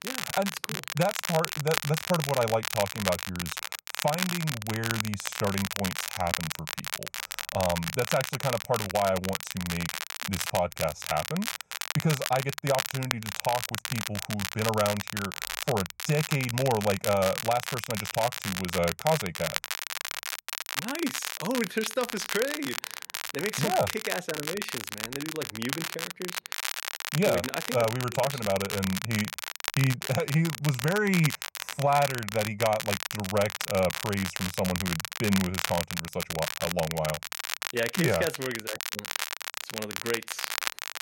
yeah and it's cool that's part that, that's part of what i like talking about here is finding where these starting points happen for people um that's actually kind of part of why i want to make this podcast happen because i get the opportunity to talk with people who've been around here for a decade more like uh last person i just talked to was a uh, kaze cat nice oh their stuff is great they make some yeah. kick-ass animations man they do like mugen characters yeah oh, wait, no, I think uh, we were person. talking about it and he he he was very flattered that he got like direct uh, praise from someone who had been with his content for such a, while, a long while. Yeah, Keith Katsberg is excellent. It's one of the greats.